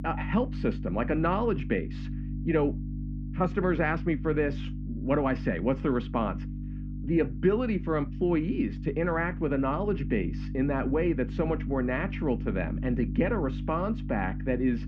a help system like a knowledge base you know customers ask me for this what do i say what's the response the ability for employees to interact with a knowledge base in that way that's so much more natural to them and to get a response back that is